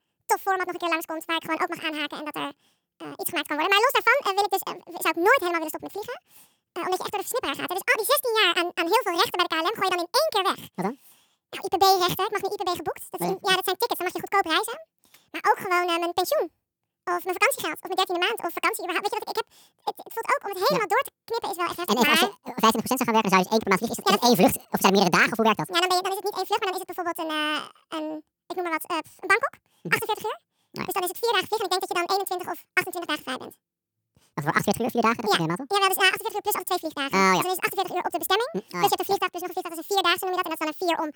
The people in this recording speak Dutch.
Tof format nog een keer langskomt, waar ik gewoon ook mag aanhaken. En dat er uh, iets gemaakt kan worden. Maar los daarvan uh, wil ik dus uh, w- zou ik nooit helemaal willen stoppen met vliegen? Uh, omdat je echt door de versnipperaar gaat. Hè. dus al die 16 jaar aan, aan heel veel rechten bij de KLM, gooi je dan in één keer weg. Wat dan? Nou, IPB rechten. Ik mag nu IPB geboekt. Dat is oh, ja. In, ja, dat zijn tickets. Dan mag je goedkoop reizen. Maar ook gewoon uh, mijn pensioen of mijn vakantiegeld, of mijn dertiende maand, of vakantie überhaupt. Weet je dat ik, ik heb, het, het voelt ook om het helemaal ja. door te knippen, is wel echt heftig. En even, maar... als je 25% zou gaan werken, dan zou je dus één keer per maand vliegen. Is dat, ja, is dat... Het één vlucht? Of zijn het meerdere dagen? Of hoe werkt dat? Ja, dan, ben je, dan is het niet één vlucht, maar dan is het bijvoorbeeld een, uh, een ik noem maar wat, uh, pff, een Bangkok, hmm. 48 uur. Oh ja. Dus dan is het vier dagen vliegen en ik denk dat je dan 21 of 28 dagen vrij bent. Voor 48 uur, vier dagen. Dat ja. is helemaal toch? Ja, wel, dus na nou, 48 uur plus altijd twee vliegdagen. Oh, ja. Dus dan is het 48 uur op de bestemming. Hm. Oh, plus ja. je hebt een vliegdag plus nog een vliegtuig. Dat is een vierdaagse noem je dat. En dat is dan een 4 om